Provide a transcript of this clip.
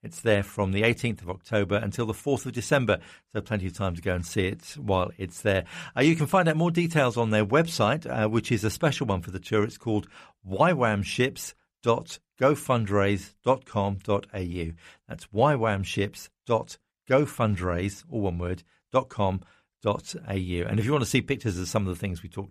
it's there from the eighteenth of October until the fourth of December. So plenty of time to go and see it while it's there. Uh, you can find out more details on their website, uh, which is a special one for the tour. It's called YWAMShips.govundrays dot com dot That's YWAMShips.govundrays, or one word.com. Dot au and if you want to see pictures of some of the things we